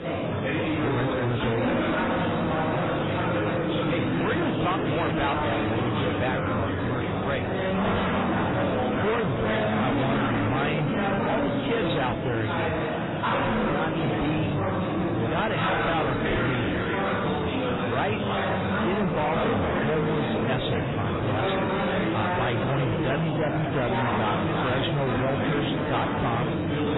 their rents going up every year. Yeah. Okay, we're going to talk more about that when we get back from our commercial break. But before the break, I want to remind all the kids out there again: you've got to be, you got to help out our community. Right, get involved in the Homewards Essay Contest uh, by going to www.fresnorealtors.com,